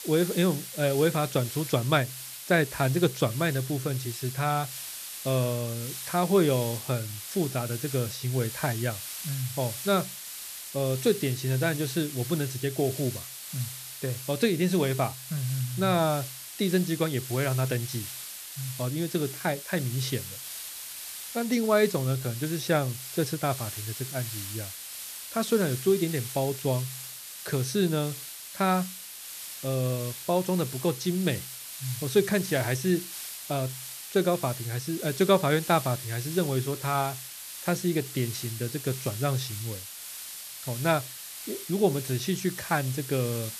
违，因为呃违法转租转卖，在谈这个转卖的部分，其实它呃它会有很复杂的这个行为太一样。嗯，哦，那呃最典型的当然就是我不能直接过户吧。嗯，对。哦，这一定是违法。嗯嗯,嗯，那。地震机关也不会让他登记，哦，因为这个太太明显了。那另外一种呢，可能就是像这次大法庭的这个案子一样，它虽然有做一点点包装，可是呢，它呃包装的不够精美，哦，所以看起来还是呃最高法庭还是呃最高法院大法庭还是认为说它它是一个典型的这个转让行为。哦，那如果我们仔细去看这个